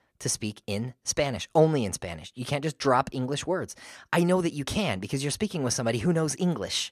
to speak in Spanish only in Spanish. You can't just drop English words. I know that you can because you're speaking with somebody who knows English,